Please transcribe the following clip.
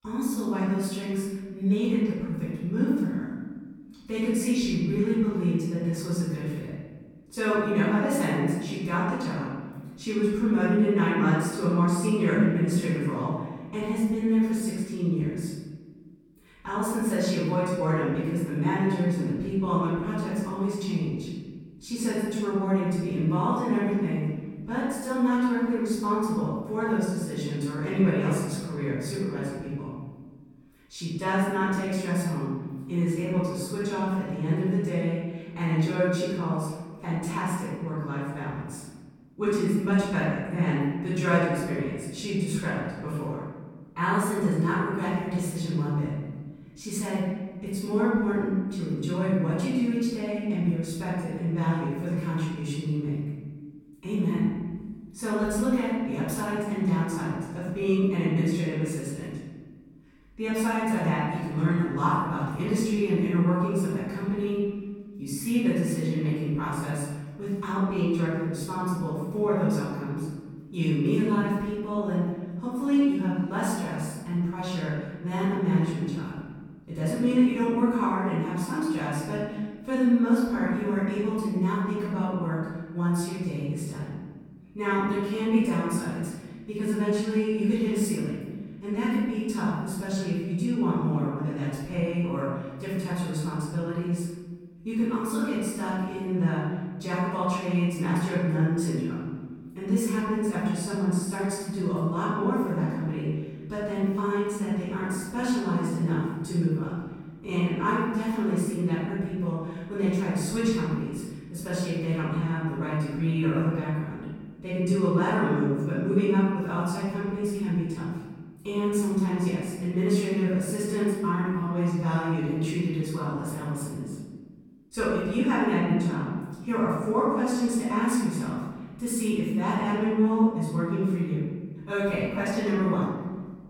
also, why those strengths made it the perfect move for her. They could see she really believed that this was a good fit. So you know how this ends. She got the job. She was promoted in nine months to a more senior administrative role and has been there for sixteen years. Allison says she avoids boredom because the managers and the people and the projects always change. She says it's rewarding to be involved in everything but still not directly responsible for those decisions or anybody else's career supervising people. She does not take stress home and is able to switch off at the end of the day and enjoy what she calls fantastic work life balance, which is much better than the drudge experience she described before. Alison does not regret her decision one bit. She said, It's more important to enjoy what you do each day and be respected and valued for the contribution you make. Amen. So let's look at the upsides and downsides of being an administrative assistant. The upsides are that you can learn a lot about the industry and the inner workings of that company. You see the decision making process without being directly responsible for those outcomes. You meet a lot of people, and hopefully, you have less stress and pressure than a management job. It doesn't mean that you don't work hard and have some stress, but for the most part, you are able to not think about work once your day is done. Now, there can be downsides because eventually you could hit a ceiling. And that could be tough, especially if you do want more, whether that's pay or different types of responsibilities. You can also get stuck in the jack of all trades, master of none syndrome. And this happens after someone starts to do a lot more for that company, but then finds that they aren't specialized enough to move up. And I've definitely seen that hurt people when they try to switch companies, especially if they don't have the right degree or other background. They can do a lateral move, but moving up with outside companies can be tough. And sometimes, yes, administrative assistants aren't always valued and treated as well as Allison is. So if you have an admin job, here are four questions to ask yourself to see if that admin role is working for you. OK, question number one